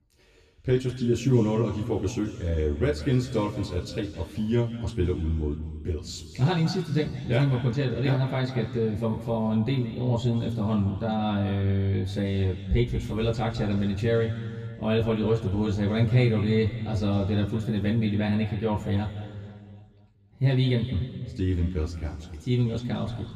Patriots, de er 7-0, og, og de får besøg af Redskins, Dolphins er 3-4 og, og, spiller ude mod Bills. Jeg har lige en sidste ting, jeg ja. på og det ja. er faktisk, at øh, for, for, en del år siden efterhånden, der øh, sagde Patriots farvel og tak til Adam Vinicherry, og alle folk de rystede på hovedet og sagde, hvordan kan I dog det? Altså, det er da fuldstændig vanvittigt, hvad han ikke har gjort for jer. Her i weekenden, Steven Gostkowski Steven Goskowski.